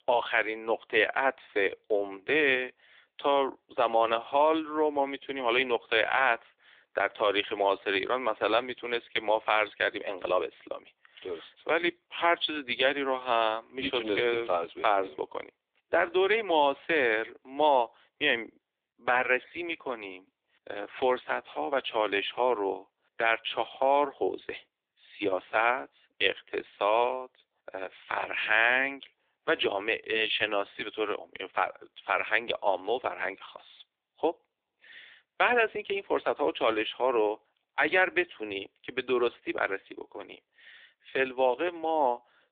آخرین نقطه عطف عمده تا زمان حال رو ما میتونیم حالا این نقطه عطف در تاریخ معاصر ایران مثلا میتونست که ما فرض کردیم انقلاب اسلامی درست ولی هر چیز دیگری رو هم میشود میتونستم که فرض بکنیم در دوره معاصر ما میایم بررسی میکنیم فرصت ها و چالش ها رو در چهار حوزه سیاست اقتصاد فرهنگ و جامعه شناسی به طور فر... فرهنگ عامه و فرهنگ خاص خب بعد از اینکه این فرصتها و چالش ها رو اگر بتونیم که به درستی بررسی بکنیم واقع ما